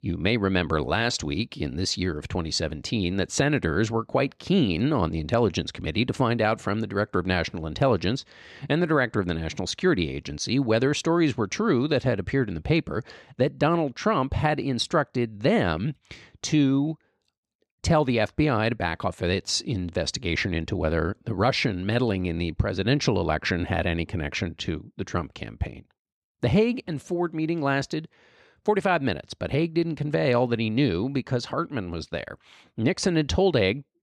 You may remember last week, in this year of 2017, that senators were quite keen on the Intelligence Committee to find out from the Director of National Intelligence and the Director of the National Security Agency whether stories were true that had appeared in the paper that Donald Trump had instructed them to tell the FBI to back off of its investigation into whether the Russian meddling in the presidential election had any connection to the Trump campaign. The Hague and Ford meeting lasted forty five minutes, but Hague didn't convey all that he knew because Hartman was there. Nixon had told Haig